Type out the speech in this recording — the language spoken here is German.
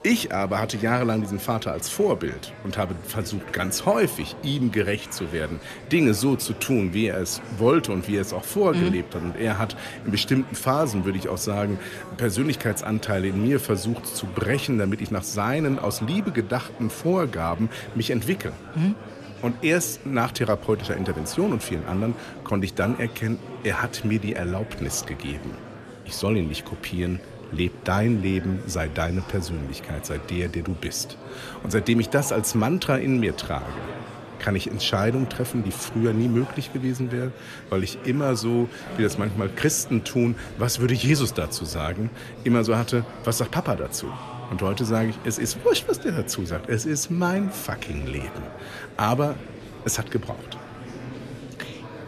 Ich aber hatte jahrelang diesen Vater als Vorbild und habe versucht, ganz häufig ihm gerecht zu werden, Dinge so zu tun, wie er es wollte und wie er es auch vorgelebt mhm. hat. Und er hat in bestimmten Phasen, würde ich auch sagen, Persönlichkeitsanteile in mir versucht zu brechen, damit ich nach seinen aus Liebe gedachten Vorgaben mich entwickle. Mhm. Und erst nach therapeutischer Intervention und vielen anderen konnte ich dann erkennen, er hat mir die Erlaubnis gegeben. Ich soll ihn nicht kopieren. Leb dein Leben, sei deine Persönlichkeit, sei der, der du bist. Und seitdem ich das als Mantra in mir trage, kann ich Entscheidungen treffen, die früher nie möglich gewesen wären, weil ich immer so, wie das manchmal Christen tun, was würde Jesus dazu sagen, immer so hatte, was sagt Papa dazu? Und heute sage ich, es ist wurscht, was der dazu sagt. Es ist mein fucking Leben. Aber es hat gebraucht.